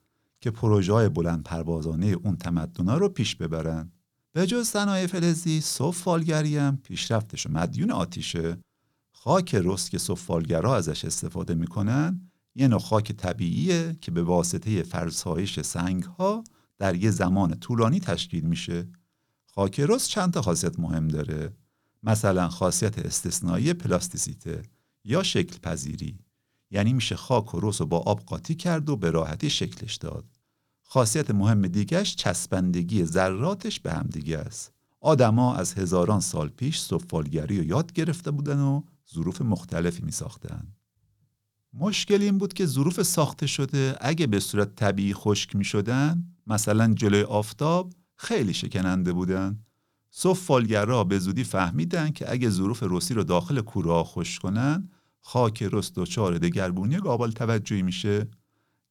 که پروژه های بلند پروازانه اون تمدن ها رو پیش ببرند. به جز صنایع فلزی سفالگری هم پیشرفتش و مدیون آتیشه خاک رست که سفالگر ازش استفاده میکنن یه یعنی نوع خاک طبیعیه که به واسطه فرسایش سنگ ها در یه زمان طولانی تشکیل میشه. خاک رس چند تا خاصیت مهم داره مثلا خاصیت استثنایی پلاستیسیته یا شکل پذیری یعنی میشه خاک و رس با آب قاطی کرد و به راحتی شکلش داد خاصیت مهم دیگهش چسبندگی ذراتش به هم دیگه است آدما از هزاران سال پیش سفالگری رو یاد گرفته بودن و ظروف مختلفی می ساختن. مشکل این بود که ظروف ساخته شده اگه به صورت طبیعی خشک می مثلا جلوی آفتاب خیلی شکننده بودند. سفالگرا به زودی فهمیدن که اگه ظروف رسی رو داخل کورا خوش کنن خاک رست و چار دگربونی قابل توجهی میشه